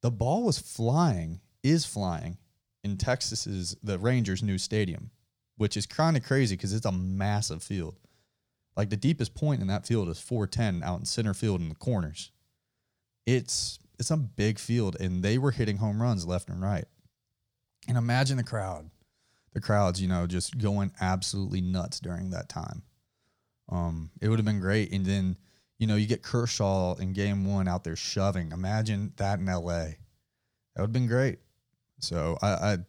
the ball was flying is flying in Texas's the Rangers new stadium, which is kind of crazy cuz it's a massive field. Like the deepest point in that field is 410 out in center field in the corners. It's it's a big field and they were hitting home runs left and right and imagine the crowd, the crowds, you know, just going absolutely nuts during that time. Um, it would have been great. and then, you know, you get kershaw in game one out there shoving. imagine that in la. that would have been great. so i, I